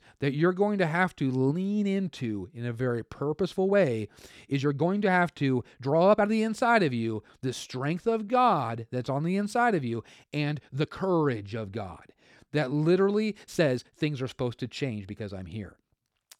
that you're going to have to lean into in a very purposeful way: is you're going to have to draw up out of the inside of you the strength of God that's on the inside of you, and the courage of God that literally says things are supposed to change because I'm here."